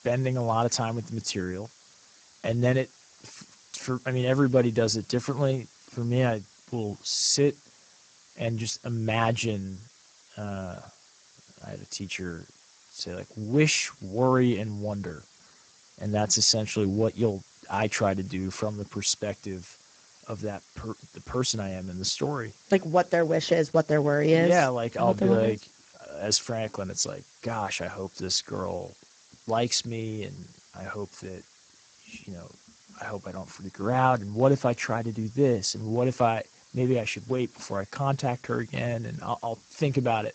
a lot of time with the material and then it, for I mean, everybody does it differently. For me, I will sit and just imagine. Uh, I had a teacher say like, wish, worry, and wonder, and that's essentially what you'll I try to do from the perspective of that per, the person I am in the story. Like, what their wish is, what their worry is. Yeah, like I'll be like, worries. as Franklin, it's like, gosh, I hope this girl likes me, and I hope that. You know, I hope I don't freak her out. And what if I try to do this? And what if I maybe I should wait before I contact her again? And I'll, I'll think about